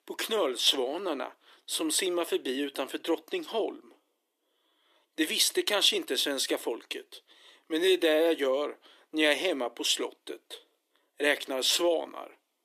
på knölsvanarna som simmar förbi utanför Drottningholm. Det visste kanske inte svenska folket men det är det jag gör när jag är hemma på slottet. Räknar svanar